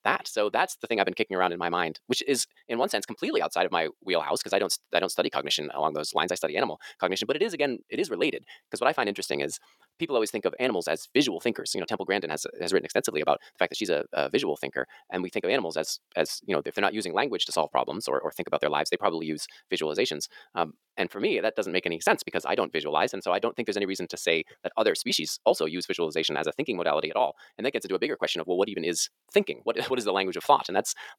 that. So that's the thing I've been kicking around in my mind, which is in one sense completely outside of my wheelhouse because I don't st- I don't study cognition along those lines. I study animal cognition, but it is again it is related because what I find interesting is people always think of animals as visual thinkers. you know temple grandin has has written extensively about the fact that she's a, a visual thinker and we think of animals as as you know, if they're not using language to solve problems or, or think about their lives, they probably use visualizations. Um, and for me, that doesn't make any sense, because I don't visualize. And so I don't think there's any reason to say that other species also use visualization as a thinking modality at all. And that gets into a bigger question of, well, what even is thinking? What, what is the language of thought? And that's,